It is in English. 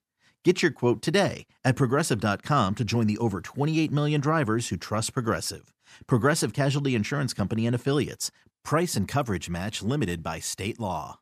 Get your quote today at progressive.com to join the over 28 million drivers who trust Progressive. Progressive Casualty Insurance Company and Affiliates. Price and coverage match limited by state law.